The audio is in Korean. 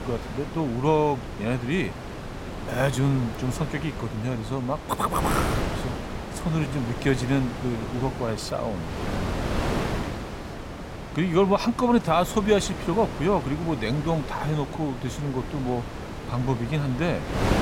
같은데 또 우럭 얘네들이 애준 아, 좀, 좀 성격이 있거든요. 그래서 막 팍팍팍팍 해서 손으로 좀 느껴지는 그 우럭과의 싸움. 아. 그리고 이걸 뭐 한꺼번에 다 소비하실 필요가 없고요. 그리고 뭐 냉동 다 해놓고 드시는 것도 뭐 방법이긴 한데